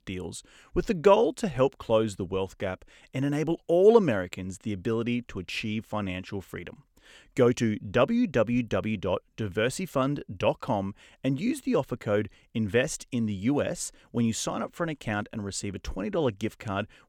deals with the goal to help close the wealth gap and enable all Americans the ability to achieve financial freedom. Go to www.diversityfund.com and use the offer code INVESTINTHEUS when you sign up for an account and receive a $20 gift card